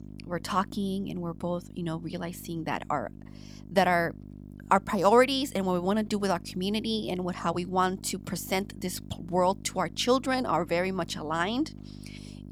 we're talking and we're both you know realizing that our that our our priorities and what we want to do with our community and what how we want to present this world to our children are very much aligned